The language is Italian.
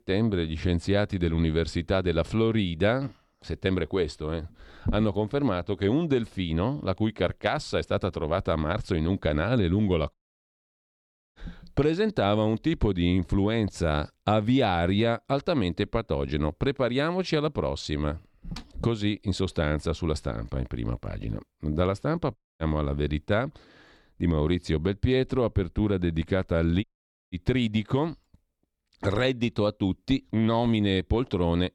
Gli scienziati dell'Università della Florida. Settembre questo, eh? hanno confermato che un delfino, la cui carcassa è stata trovata a marzo in un canale lungo la costa presentava un tipo di influenza aviaria altamente patogeno. Prepariamoci alla prossima, così in sostanza sulla stampa, in prima pagina. Dalla stampa passiamo alla verità di Maurizio Belpietro, apertura dedicata all'Inps di Tridico. Reddito a tutti, nomine e poltrone,